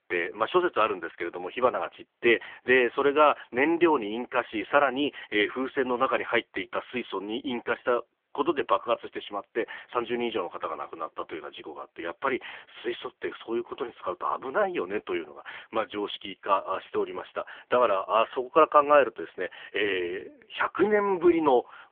て、まあ諸説あるんですけれども、火花が散って、で、それが燃料に引火し、さらに、えー、風船の中に入っていた水素に引火した。ということで爆発してしまって30人以上の方が亡くなったというような事故があってやっぱり水素ってそういうことに使うと危ないよねというのがまあ常識化しておりました。だからあそこから考えるとですね、100年ぶりの